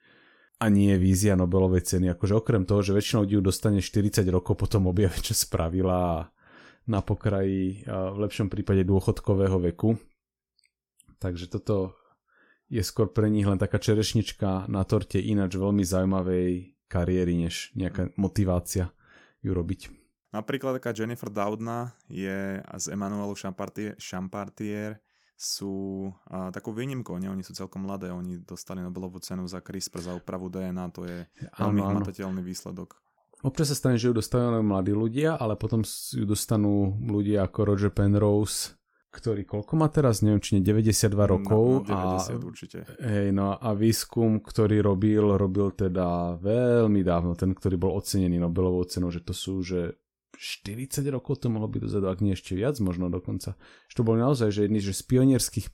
a nie je vízia Nobelovej ceny. Akože okrem toho, že väčšinou ľudí dostane 40 rokov potom objaví čo spravila. A na pokraji v lepšom prípade dôchodkového veku. Takže toto je skôr pre nich len taká čerešnička na torte ináč veľmi zaujímavej kariéry, než nejaká motivácia ju robiť. Napríklad taká Jennifer Doudna je z Emanuelu Champartier, Champartier, sú a, takú výnimkou, nie? oni sú celkom mladé, oni dostali Nobelovú cenu za CRISPR, za úpravu DNA, to je veľmi výsledok. Občas sa stane, že ju dostanú mladí ľudia, ale potom ju dostanú ľudia ako Roger Penrose, ktorý, koľko má teraz, neviem, či ne, 92 rokov. No, no, 92, určite. Hey, no, a výskum, ktorý robil, robil teda veľmi dávno, ten, ktorý bol ocenený Nobelovou cenou, že to sú že 40 rokov, to mohlo byť dozadu, ak nie ešte viac, možno dokonca. To bol naozaj že jedný že z pionierských